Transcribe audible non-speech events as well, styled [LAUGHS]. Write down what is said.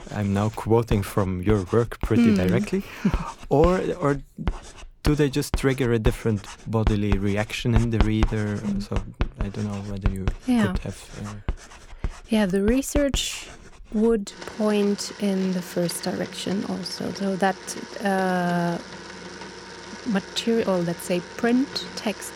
I'm now quoting from your work pretty mm. directly, [LAUGHS] or or. Do they just trigger a different bodily reaction in the reader? Mm. So, I don't know whether you yeah. could have. Uh... Yeah, the research would point in the first direction also. So, that uh, material, let's say, print